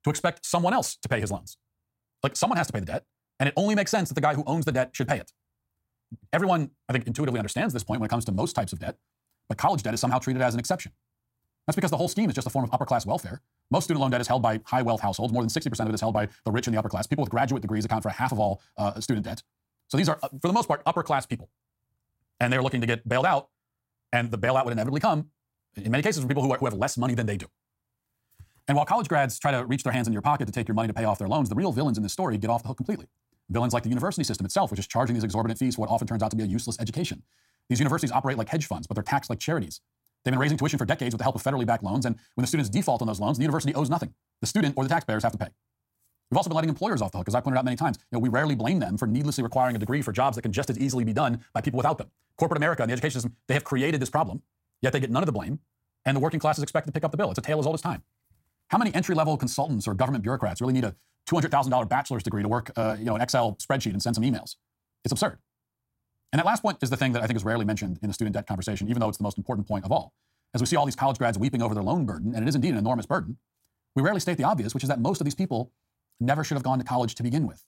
to expect someone else to pay his loans. Like someone has to pay the debt and it only makes sense that the guy who owns the debt should pay it. everyone, i think, intuitively understands this point when it comes to most types of debt. but college debt is somehow treated as an exception. that's because the whole scheme is just a form of upper-class welfare. most student loan debt is held by high-wealth households. more than 60% of it is held by the rich and the upper class. people with graduate degrees account for a half of all uh, student debt. so these are, uh, for the most part, upper-class people. And they are looking to get bailed out, and the bailout would inevitably come, in many cases, from people who, are, who have less money than they do. And while college grads try to reach their hands into your pocket to take your money to pay off their loans, the real villains in this story get off the hook completely. Villains like the university system itself, which is charging these exorbitant fees for what often turns out to be a useless education. These universities operate like hedge funds, but they're taxed like charities. They've been raising tuition for decades with the help of federally backed loans. And when the students default on those loans, the university owes nothing. The student or the taxpayers have to pay. We've also been letting employers off the hook, as i pointed out many times. You know, we rarely blame them for needlessly requiring a degree for jobs that can just as easily be done by people without them. Corporate America and the education system, they have created this problem, yet they get none of the blame. And the working class is expected to pick up the bill. It's a tale as old as time. How many entry level consultants or government bureaucrats really need a $200,000 bachelor's degree to work uh, you know, an Excel spreadsheet and send some emails? It's absurd. And that last point is the thing that I think is rarely mentioned in the student debt conversation, even though it's the most important point of all. As we see all these college grads weeping over their loan burden, and it is indeed an enormous burden, we rarely state the obvious, which is that most of these people. Never should have gone to college to begin with.